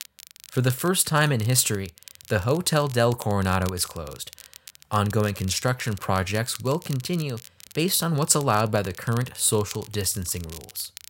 For the first time in history, the Hotel Del Coronado is closed. Ongoing construction projects will continue based on what's allowed by the current social distancing rules